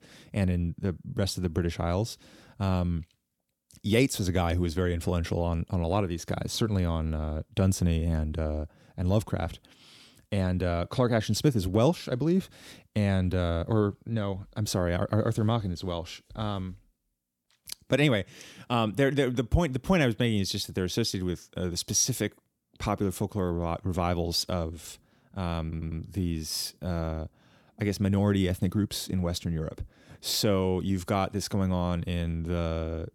and in the rest of the british isles um Yates was a guy who was very influential on, on a lot of these guys, certainly on uh, Dunsany and uh, and Lovecraft. And uh, Clark Ashton Smith is Welsh, I believe, and uh, or no, I'm sorry, Ar- Ar- Arthur Machen is Welsh. Um, but anyway, um, they're, they're, the point the point I was making is just that they're associated with uh, the specific popular folklore re- revivals of um, these, uh, I guess, minority ethnic groups in Western Europe. So you've got this going on in the